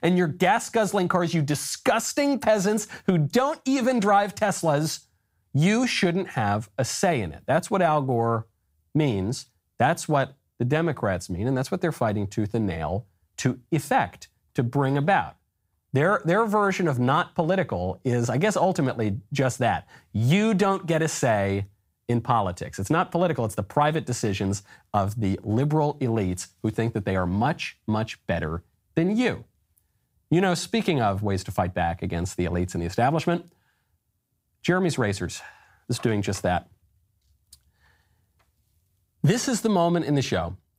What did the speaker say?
and your gas guzzling cars, you disgusting peasants who don't even drive Teslas, you shouldn't have a say in it. That's what Al Gore means. That's what the Democrats mean. And that's what they're fighting tooth and nail to effect, to bring about. Their, their version of not political is, I guess, ultimately just that you don't get a say. In politics. It's not political, it's the private decisions of the liberal elites who think that they are much, much better than you. You know, speaking of ways to fight back against the elites in the establishment, Jeremy's Razors is doing just that. This is the moment in the show